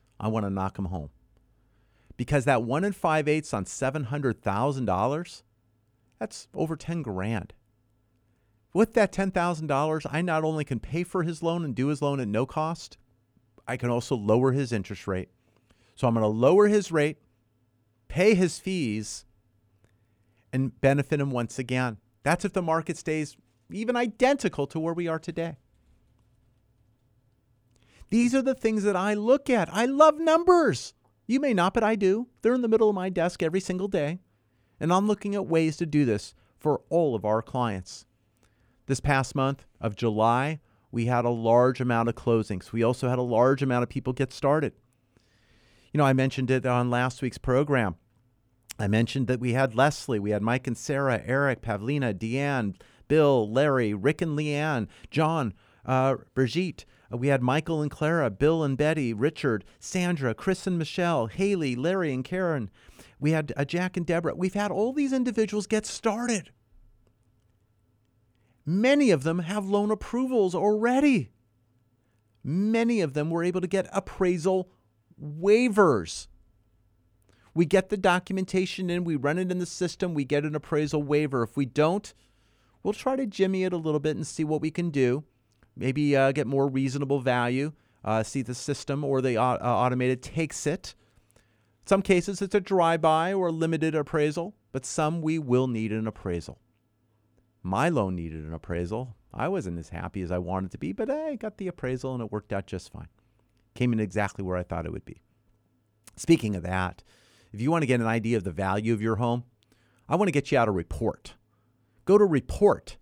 I want to knock him home. Because that one and five eighths on seven hundred thousand dollars, that's over ten grand. With that ten thousand dollars, I not only can pay for his loan and do his loan at no cost, I can also lower his interest rate. So I'm gonna lower his rate, pay his fees, and benefit him once again. That's if the market stays. Even identical to where we are today. These are the things that I look at. I love numbers. You may not, but I do. They're in the middle of my desk every single day. And I'm looking at ways to do this for all of our clients. This past month of July, we had a large amount of closings. We also had a large amount of people get started. You know, I mentioned it on last week's program. I mentioned that we had Leslie, we had Mike and Sarah, Eric, Pavlina, Deanne. Bill, Larry, Rick, and Leanne, John, uh, Brigitte. Uh, we had Michael and Clara, Bill and Betty, Richard, Sandra, Chris and Michelle, Haley, Larry, and Karen. We had uh, Jack and Deborah. We've had all these individuals get started. Many of them have loan approvals already. Many of them were able to get appraisal waivers. We get the documentation in, we run it in the system, we get an appraisal waiver. If we don't, We'll try to jimmy it a little bit and see what we can do. Maybe uh, get more reasonable value, uh, see the system or the uh, automated takes it. In some cases it's a dry buy or a limited appraisal, but some we will need an appraisal. My loan needed an appraisal. I wasn't as happy as I wanted to be, but I hey, got the appraisal and it worked out just fine. Came in exactly where I thought it would be. Speaking of that, if you want to get an idea of the value of your home, I want to get you out a report go to report